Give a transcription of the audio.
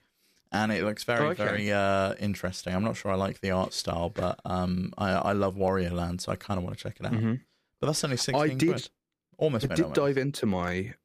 and it looks very, oh, okay. very uh, interesting. I'm not sure I like the art style, but um, I, I love Warrior Land, so I kind of want to check it out. Mm-hmm. But that's only six. I quid. did almost. I did dive wings. into my.